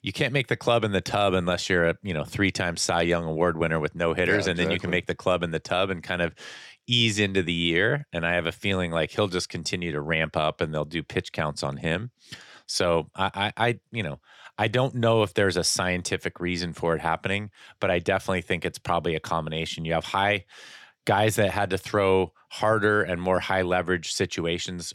you can't make the club in the tub unless you're a, you know, three time Cy Young award winner with no hitters. Yeah, exactly. And then you can make the club in the tub and kind of ease into the year. And I have a feeling like he'll just continue to ramp up and they'll do pitch counts on him. So I, I, you know, I don't know if there's a scientific reason for it happening, but I definitely think it's probably a combination. You have high guys that had to throw harder and more high leverage situations